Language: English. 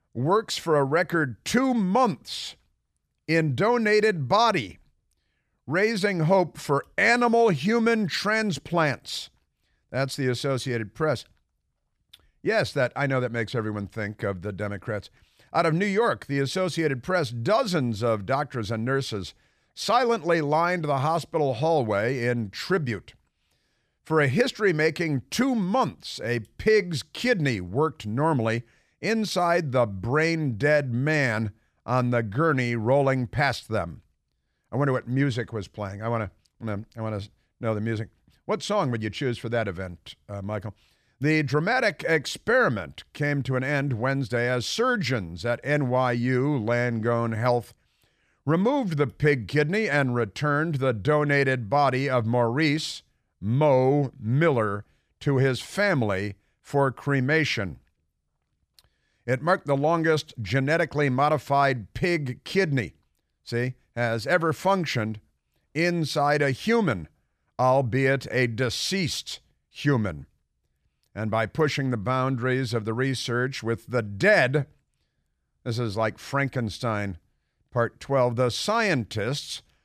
works for a record 2 months in donated body raising hope for animal human transplants. That's the Associated Press. Yes, that I know that makes everyone think of the Democrats. Out of New York, the Associated Press dozens of doctors and nurses Silently lined the hospital hallway in tribute, for a history-making two months, a pig's kidney worked normally inside the brain-dead man on the gurney rolling past them. I wonder what music was playing. I want to. I want to know the music. What song would you choose for that event, uh, Michael? The dramatic experiment came to an end Wednesday as surgeons at NYU Langone Health removed the pig kidney and returned the donated body of Maurice Mo Miller to his family for cremation it marked the longest genetically modified pig kidney see has ever functioned inside a human albeit a deceased human and by pushing the boundaries of the research with the dead this is like frankenstein part 12 the scientists